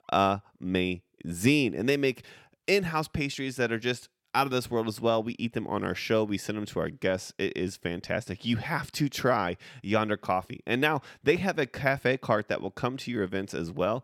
amazing, and they make in-house pastries that are just. Out of this world as well. We eat them on our show. We send them to our guests. It is fantastic. You have to try Yonder Coffee. And now they have a cafe cart that will come to your events as well.